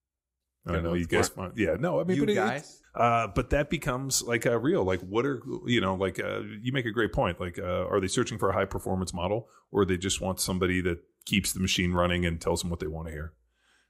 Can I don't know, you part? guys, might, yeah, no, I mean, you but, guys? It, uh, but that becomes like a uh, real like, what are you know, like, uh, you make a great point. Like, uh, are they searching for a high performance model or they just want somebody that keeps the machine running and tells them what they want to hear?